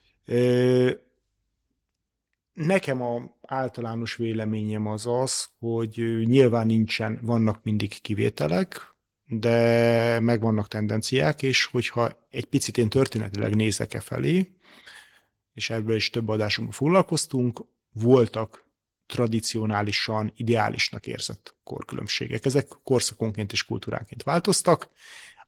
Nekem a általános véleményem az az, hogy nyilván nincsen, vannak mindig kivételek, de megvannak tendenciák, és hogyha egy picit én történetileg nézek -e felé, és ebből is több adásunkban foglalkoztunk, voltak tradicionálisan ideálisnak érzett korkülönbségek. Ezek korszakonként és kultúránként változtak.